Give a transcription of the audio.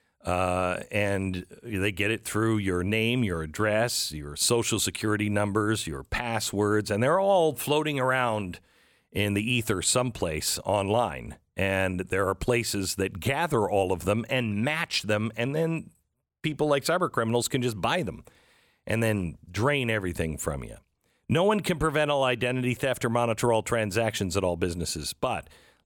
and they get it through your name, your address, your social security numbers, your passwords, and they're all floating around. In the ether, someplace online. And there are places that gather all of them and match them. And then people like cyber criminals can just buy them and then drain everything from you. No one can prevent all identity theft or monitor all transactions at all businesses. But